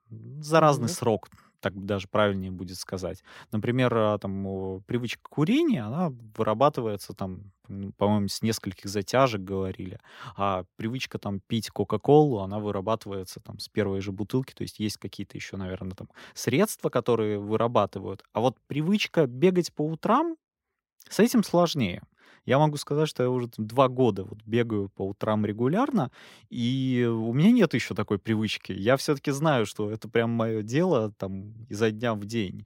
за разный mm-hmm. срок. Так даже правильнее будет сказать. Например, там привычка курения, она вырабатывается там, по-моему, с нескольких затяжек говорили. А привычка там пить кока-колу, она вырабатывается там с первой же бутылки. То есть есть какие-то еще, наверное, там средства, которые вырабатывают. А вот привычка бегать по утрам с этим сложнее. Я могу сказать, что я уже там, два года вот, бегаю по утрам регулярно, и у меня нет еще такой привычки. Я все-таки знаю, что это прям мое дело там, изо дня в